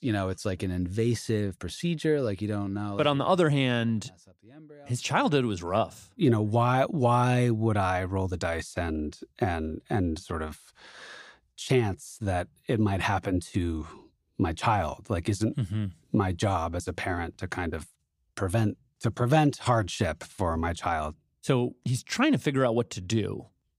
you know, it's like an invasive procedure. Like you don't know. But like, on the other you know, hand, the his childhood was rough. You know, why why would I roll the dice and and and sort of chance that it might happen to my child? Like, isn't mm-hmm. my job as a parent to kind of prevent to prevent hardship for my child. So he's trying to figure out what to do.